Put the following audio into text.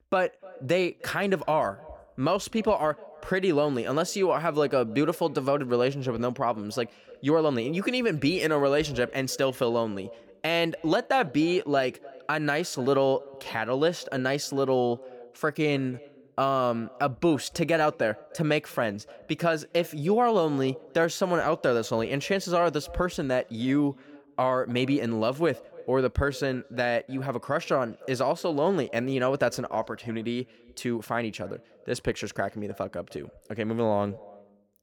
but they kind of are. Most people are pretty lonely, unless you have like a beautiful, devoted relationship with no problems. Like, you are lonely. And you can even be in a relationship and still feel lonely. And let that be like a nice little catalyst, a nice little freaking. Um, a boost to get out there to make friends because if you are lonely, there's someone out there that's lonely, and chances are this person that you are maybe in love with or the person that you have a crush on is also lonely, and you know what? That's an opportunity to find each other. This picture's cracking me the fuck up too. Okay, moving along.